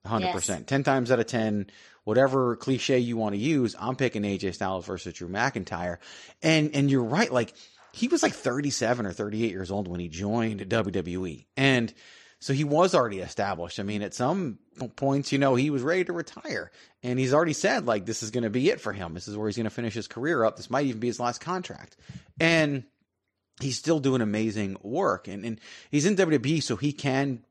100%. Yes. 10 times out of 10, whatever cliche you want to use, I'm picking AJ Styles versus Drew McIntyre. And, and you're right. Like he was like 37 or 38 years old when he joined WWE. And so he was already established. I mean, at some points, you know, he was ready to retire and he's already said, like, this is going to be it for him. This is where he's going to finish his career up. This might even be his last contract. And he's still doing amazing work and, and he's in wwe so he can